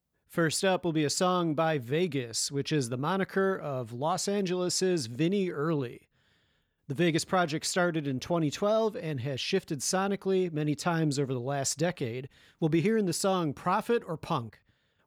First up will be a song by Vegas, which is the moniker of Los Angeles's Vinny Early. The Vegas project started in 2012 and has shifted sonically many times over the last decade. We'll be hearing the song Profit or Punk,